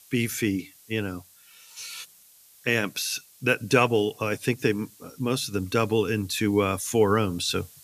beefy, you know, amps that double. I think they most of them double into uh, four ohms, so